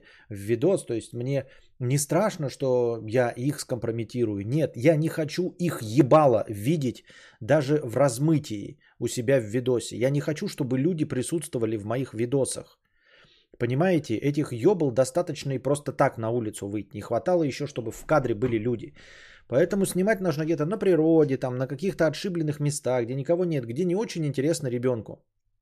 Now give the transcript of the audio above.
в видос, то есть мне не страшно, что я их скомпрометирую, нет, я не хочу их ебало видеть даже в размытии у себя в видосе, я не хочу, чтобы люди присутствовали в моих видосах. Понимаете, этих ⁇ был достаточно и просто так на улицу выйти. Не хватало еще, чтобы в кадре были люди. Поэтому снимать нужно где-то на природе, там, на каких-то отшибленных местах, где никого нет, где не очень интересно ребенку.